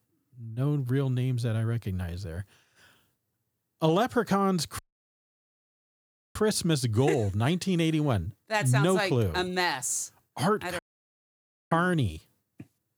no real names that I recognize there. A Leprechaun's Christmas Gold, 1981. That sounds no like clue. a mess. Art Carney, oh,